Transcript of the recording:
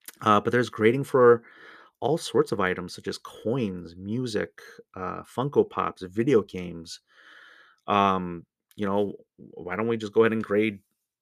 but there's grading for all sorts of items such as coins, music, uh, Funko Pops, video games. Um, you know, why don't we just go ahead and grade